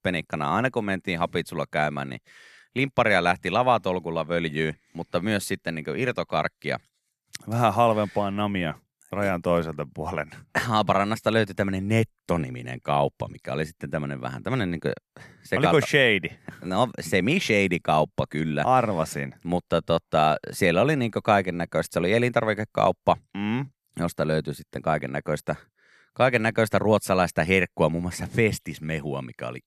penikkana, aina kun mentiin Hapitsulla käymään, niin limpparia lähti lavatolkulla völjyä, mutta myös sitten niin irtokarkkia. Vähän halvempaa namia rajan toiselta puolen. Haaparannasta löytyi tämmöinen nettoniminen kauppa, mikä oli sitten tämmöinen vähän tämmöinen... Niin Oliko Shady? No, semi-Shady-kauppa kyllä. Arvasin. Mutta tota, siellä oli niin kaiken näköistä. Se oli elintarvikekauppa. Mm josta löytyy sitten kaiken näköistä, ruotsalaista herkkua, muun mm. muassa festismehua, mikä oli